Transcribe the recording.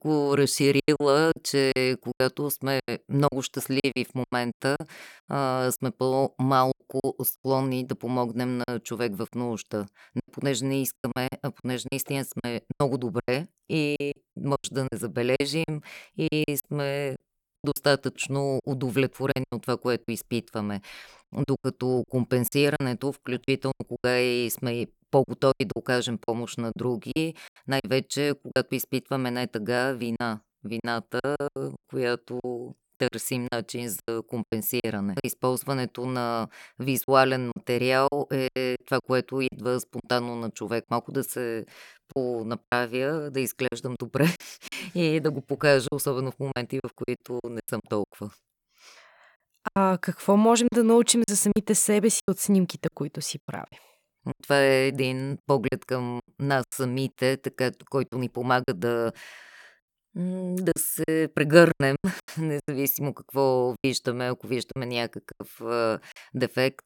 разширила, че когато сме много щастливи в момента, а, сме по-малко склонни да помогнем на човек в нужда. Не понеже не искаме, а понеже наистина сме много добре и може да не забележим и сме достатъчно удовлетворени от това, което изпитваме. Докато компенсирането, включително кога и сме по-готови да окажем помощ на други, най-вече когато изпитваме най-тъга вина. Вината, която търсим начин за компенсиране. Използването на визуален материал е това, което идва спонтанно на човек. Малко да се понаправя, да изглеждам добре и да го покажа, особено в моменти, в които не съм толкова. А Какво можем да научим за самите себе си от снимките, които си правим? Това е един поглед към нас самите, така, който ни помага да, да се прегърнем, независимо какво виждаме. Ако виждаме някакъв а,